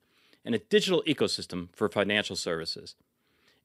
and a digital ecosystem for financial services.